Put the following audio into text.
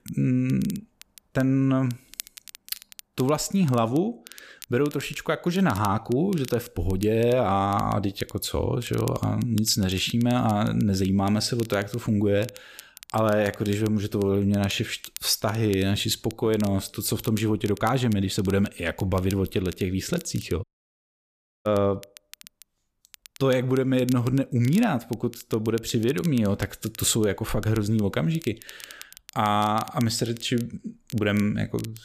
ten, tu vlastní hlavu berou trošičku jako že na háku, že to je v pohodě a, a teď jako co, že jo, a nic neřešíme a nezajímáme se o to, jak to funguje. Ale jako když může to mě naše vztahy, naši spokojenost, to, co v tom životě dokážeme, když se budeme i jako bavit o těchto výsledcích, jo, to, jak budeme jednoho dne umírat, pokud to bude přivědomí, vědomí, tak to, to jsou jako fakt hrozný okamžiky. A, a my se budeme jako